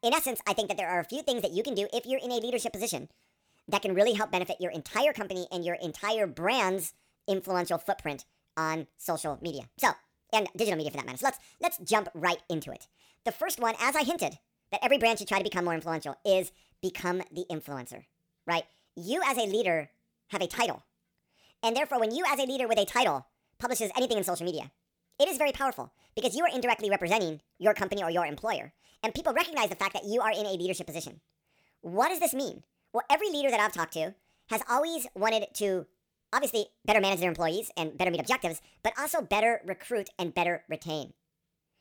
in essence, I think that there are a few things that you can do if you're in a leadership position that can really help benefit your entire company and your entire brand's influential footprint on social media. So, and digital media for that matter. So let's let's jump right into it. The first one, as I hinted, that every brand should try to become more influential, is become the influencer, right? You as a leader have a title. And therefore when you as a leader with a title publishes anything in social media, it is very powerful because you are indirectly representing your company or your employer and people recognize the fact that you are in a leadership position. What does this mean? Well, every leader that I've talked to has always wanted to obviously better manage their employees and better meet objectives but also better recruit and better retain.